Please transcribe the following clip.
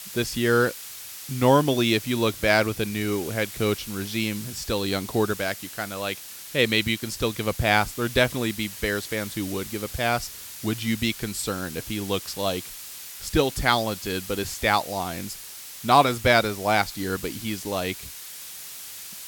this year normally if you look bad with a new head coach and regime still a young quarterback you kind of like hey maybe you can still give a pass there'd definitely be bears fans who would give a pass would you be concerned if he looks like still talented but his stout lines not as bad as last year but he's like